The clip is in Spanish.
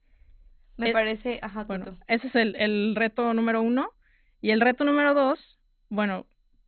Me eh, parece, ajá, bueno, Ese es el, el reto número uno Y el reto número dos Bueno,